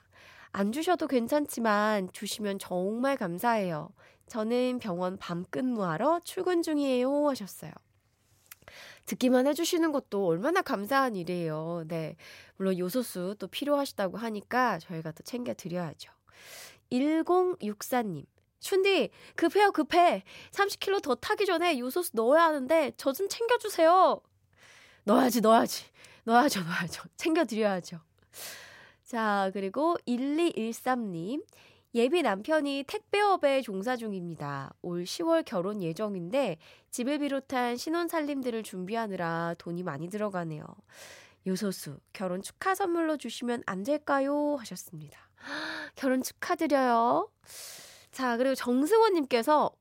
안 주셔도 괜찮지만 주시면 정말 감사해요. 저는 병원 밤 근무하러 출근 중이에요. 하셨어요. 듣기만 해주시는 것도 얼마나 감사한 일이에요. 네. 물론 요소수 또 필요하시다고 하니까 저희가 또 챙겨드려야죠. 1064님. 춘디, 급해요, 급해. 30kg 더 타기 전에 요소수 넣어야 하는데 저좀 챙겨주세요. 넣어야지, 넣어야지. 넣어야죠, 넣어야죠. 챙겨드려야죠. 자, 그리고 1213님. 예비 남편이 택배업에 종사 중입니다. 올 10월 결혼 예정인데, 집을 비롯한 신혼 살림들을 준비하느라 돈이 많이 들어가네요. 요소수, 결혼 축하 선물로 주시면 안 될까요? 하셨습니다. 결혼 축하드려요. 자, 그리고 정승원님께서,